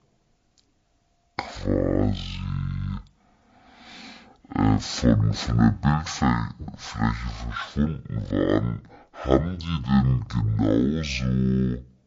quasi äh, von von der Bildfläche verschwunden waren, haben sie denn genauso,